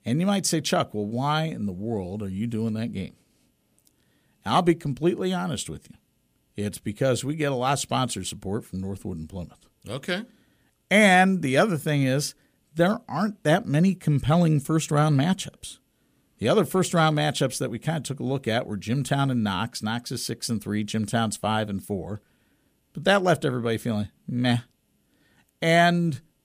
and you might say Chuck well why in the world are you doing that game I'll be completely honest with you it's because we get a lot of sponsor support from Northwood and Plymouth. Okay. And the other thing is, there aren't that many compelling first round matchups. The other first round matchups that we kind of took a look at were Jimtown and Knox. Knox is six and three, Jimtown's five and four. But that left everybody feeling meh. And